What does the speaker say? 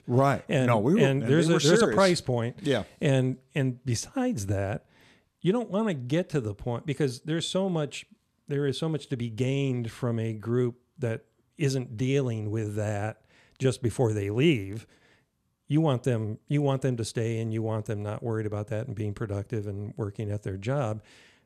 right and, no, we were, and, and there's they a, were serious. there's a price point yeah. and and besides that you don't want to get to the point because there's so much there is so much to be gained from a group that isn't dealing with that just before they leave you want them you want them to stay and you want them not worried about that and being productive and working at their job